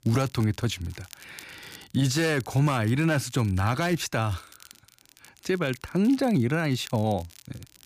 우라통이 터집니다. 이제 고마 일어나서 좀 나가입시다. 제발 당장 일어나이셔.